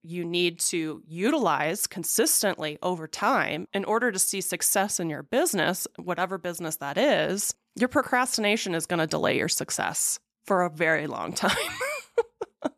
you need to utilize consistently over time in order to see success in your business whatever business that is your procrastination is going to delay your success for a very long time